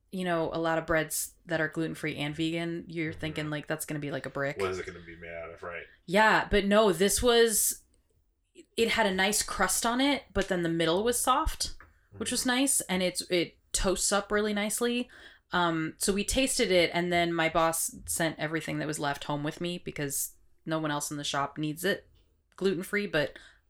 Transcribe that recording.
you know a lot of breads that are gluten free and vegan. You're thinking mm. like that's going to be like a brick. What is it going to be made out of, right? Yeah, but no, this was. It had a nice crust on it, but then the middle was soft, mm. which was nice, and it's it toasts up really nicely. Um, so we tasted it, and then my boss sent everything that was left home with me because. No one else in the shop needs it gluten free, but